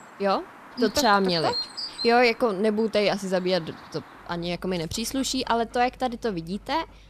jo? To no třeba to, měli to, Jo, jako nebudu asi zabíjat, to ani jako mi nepřísluší, ale to, jak tady to vidíte,